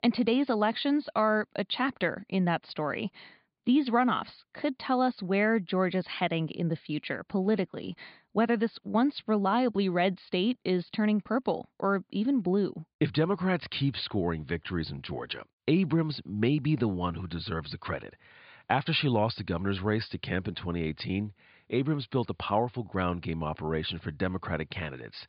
And today's elections are a chapter in that story. These runoffs could tell us where Georgia's heading in the future politically, whether this once reliably red state is turning purple or even blue. If Democrats keep scoring victories in Georgia, Abrams may be the one who deserves the credit. After she lost the governor's race to Kemp in 2018, Abrams built a powerful ground game operation for Democratic candidates.